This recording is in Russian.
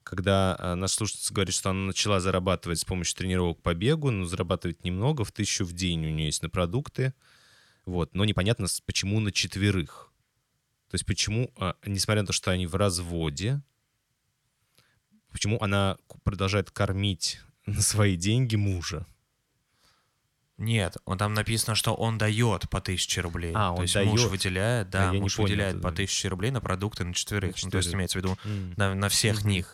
когда наш слушатель говорит, что она начала зарабатывать с помощью тренировок по бегу, но зарабатывает немного, в тысячу в день у нее есть на продукты. Вот, но непонятно, почему на четверых. То есть почему, несмотря на то, что они в разводе, Почему она продолжает кормить на свои деньги мужа? Нет, он там написано, что он дает по тысяче рублей. А, То он есть дает? муж выделяет, да. А муж выделяет понял, по, то, по да. тысяче рублей на продукты на четверых. На четверых? Ну, то есть имеется в виду mm. да, на всех mm-hmm. них.